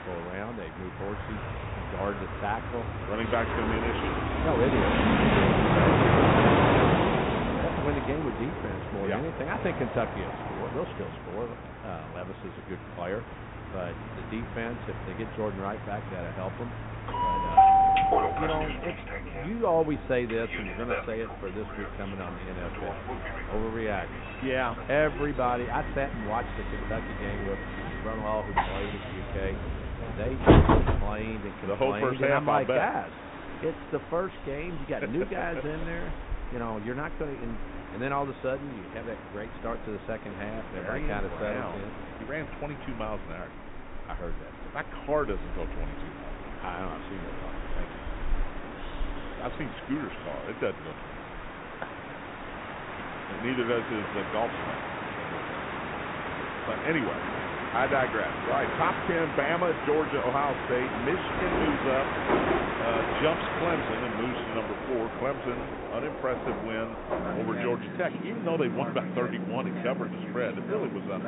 around. They've moved Horsey from guard to tackle. Running back's going to be an issue. Oh, it is. It is. So, you know, they have to win the game with defense more yeah. than anything. I think Kentucky will score. They'll still score. Uh, Levis is a good player, but the defense—if they get Jordan Wright back—that'll help them. But uh, you know, it. You always say this, and you're going to say it for this week coming on the NFL. Overreaction. Yeah, everybody. I sat and watched the Kentucky game with my brother-in-law who played at UK, and they just complained and complained. The whole first and half, I'm like, I bet. guys, it's the first game. You got new guys in there. You know, you're not going to. And, and then all of a sudden, you have that great start to the second half, and everybody kind of settles in. He ran 22 miles an hour. Tony, I heard that today. My car doesn't go 22 miles an hour. I don't know. I've seen your car. Thank you. I've seen Scooter's car. It doesn't go 22 miles an hour. neither does his uh, golf swing. If they go 22 miles an hour either. but anyway, i digress. all right, top 10. bama, georgia, ohio state, michigan moves up. Uh, jumps clemson and moves to number four. clemson, unimpressive win over georgia tech, even though they won by 31 and covered the spread. it really was un-